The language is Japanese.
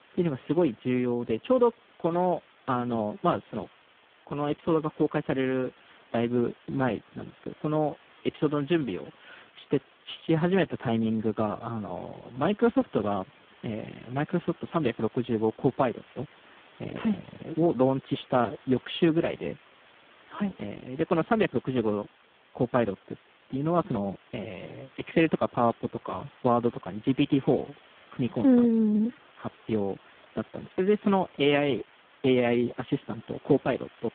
ていうのがすごい重要でちょうどこの,あの,、まあ、そのこのエピソードが公開されるだいぶ前なんですけどこのエピソードの準備をしてし始めたタイミングがマイクロソフトが。マイクロソフト365コ、えーパイロットをローンチした翌週ぐらいで,、はいえー、でこの365コーパイロットっていうのはエクセルとかパワポとかワードとかに GPT-4 を組み込んだ発表だったんですけどーでその AI, AI アシスタントコ、えーパイロット